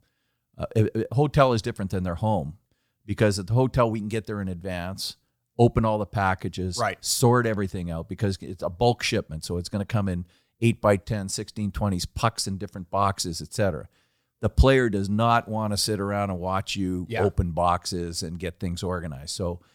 uh, a hotel is different than their home because at the hotel we can get there in advance open all the packages right. sort everything out because it's a bulk shipment so it's going to come in 8 by 10 16 20s pucks in different boxes etc the player does not want to sit around and watch you yeah. open boxes and get things organized so